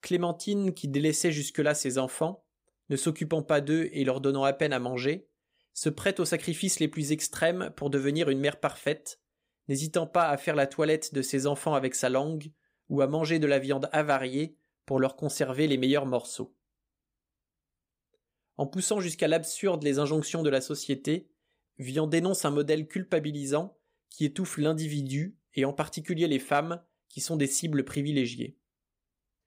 Clémentine, qui délaissait jusque-là ses enfants, ne s'occupant pas d'eux et leur donnant à peine à manger, se prête aux sacrifices les plus extrêmes pour devenir une mère parfaite, n'hésitant pas à faire la toilette de ses enfants avec sa langue, ou à manger de la viande avariée pour leur conserver les meilleurs morceaux. En poussant jusqu'à l'absurde les injonctions de la société, Vian dénonce un modèle culpabilisant qui étouffe l'individu, et en particulier les femmes, qui sont des cibles privilégiées.